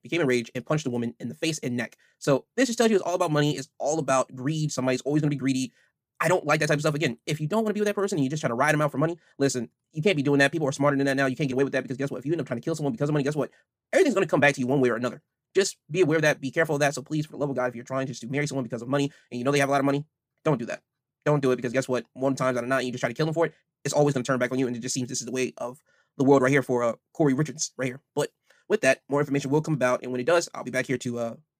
became enraged and punched the woman in the face and neck. So this just tells you it's all about money, it's all about greed. Somebody's always going to be greedy. I don't like that type of stuff. Again, if you don't want to be with that person and you just trying to ride them out for money, listen you can't be doing that people are smarter than that now you can't get away with that because guess what if you end up trying to kill someone because of money guess what everything's going to come back to you one way or another just be aware of that be careful of that so please for the love of god if you're trying just to marry someone because of money and you know they have a lot of money don't do that don't do it because guess what one time's out of nine and you just try to kill them for it it's always going to turn back on you and it just seems this is the way of the world right here for uh corey richards right here but with that more information will come about and when it does i'll be back here to uh